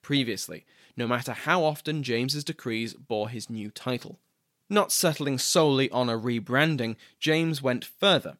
previously, no matter how often James's decrees bore his new title. Not settling solely on a rebranding, James went further,